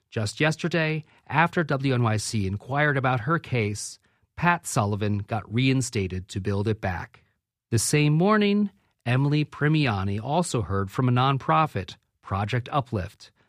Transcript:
Just yesterday, after WNYC inquired about her case, Pat Sullivan got reinstated to build it back. The same morning, Emily Primiani also heard from a nonprofit, Project Uplift,